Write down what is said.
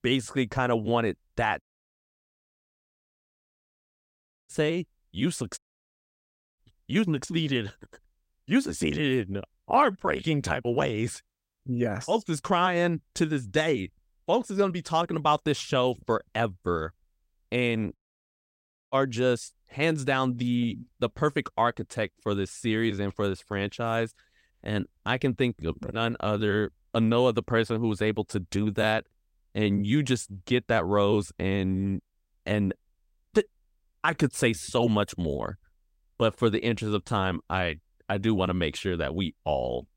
basically kind of wanted that say, you succeeded, You succeeded. You succeeded in heartbreaking type of ways. Yes, folks is crying to this day. Folks is gonna be talking about this show forever, and are just hands down the the perfect architect for this series and for this franchise. And I can think of none other, uh, no other person who was able to do that. And you just get that rose, and and th- I could say so much more, but for the interest of time, I I do want to make sure that we all